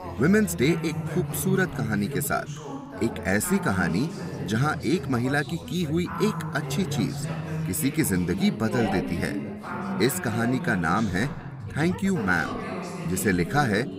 women's day एक खूबसूरत कहानी के साथ एक ऐसी कहानी जहां एक महिला की, की हुई एक अच्छी चीज किसी की जिंदगी बदल देती है इस कहानी का नाम है थैंक यू मैम जिसे लिखा है